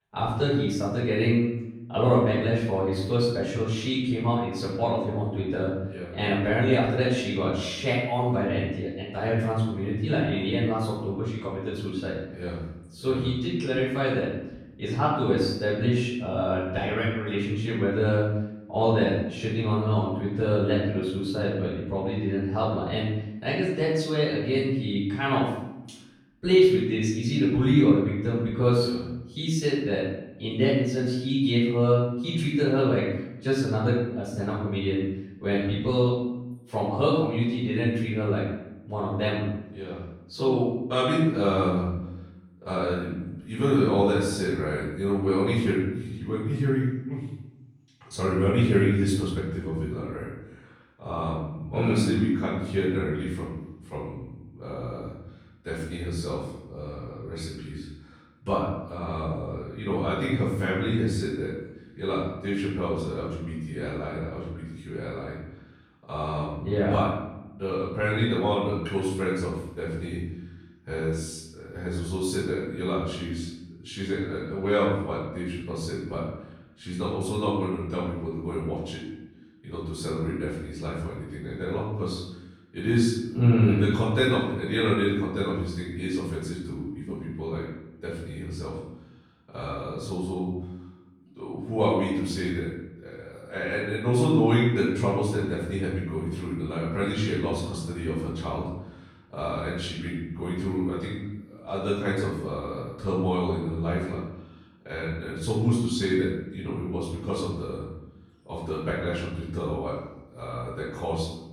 after he started getting... A lot of backlash for his first special. She came out in support of him on Twitter, yeah. and apparently after that, she got shat on by the ent- entire trans community. Like and mm. in the end, last October, she committed suicide. Yeah. So yeah. he did clarify that it's hard to establish a direct relationship whether all that shitting on her on Twitter led to the suicide, but it probably didn't help, like And I guess that's where again he kind of plays with this: is he the bully or the victim? Because yeah. he said that. In that instance he gave her he treated her like just another uh, stand up comedian when yeah. people from her community didn't treat her like one of them. La. Yeah. So but, but I mean uh uh, even with all that said right you know we're only here hear- you're only hearing sorry we're only hearing his perspective of it right. Um obviously mm. we can't hear directly from from uh Daphne herself uh rest in peace. But uh, you know, I think her family has said that, yeah you know, Dave Chappelle is an LGBT ally, like LGBTQ ally. Um, yeah. But the apparently the one of the close friends of Daphne has has also said that yeah you know, She's she's aware of what Dave Chappelle said, but she's not also not going to tell people to go and watch it. You know, to celebrate Daphne's life or anything like that, a lot Because it is mm. the content of the at the end of the day, the content of his thing is offensive to even people like. Daphne herself. Uh, so so, who are we to say that? Uh, and and also knowing the troubles that Daphne had been going through in her life. Apparently, she had lost custody of her child, uh, and she'd been going through, I think, other kinds of uh, turmoil in her life, la. And, and so who's to say that you know it was because of the of the backlash on Twitter or what uh, that caused